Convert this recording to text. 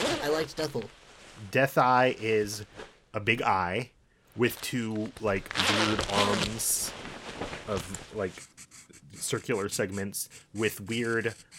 A, I, I liked Deathel. Death Eye is a big eye with two like weird arms of like circular segments with weird.